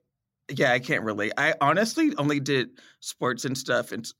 Yeah, I can't relate. I honestly only did sports and stuff. And